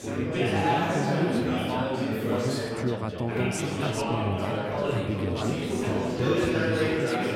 au moment de ton rendez-vous. Et donc, tu auras tendance à ce moment-là à dégager une bonne première impression.